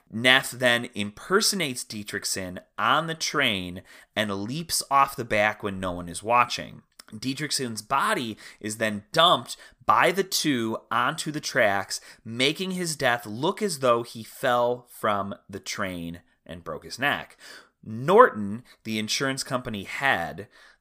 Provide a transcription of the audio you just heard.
Neff then impersonates Dietrichson on the train and leaps off the back when no one is watching Dietrichson's body is then dumped by the two onto the tracks making his death look as though he fell from the train and broke his neck Norton the insurance company had,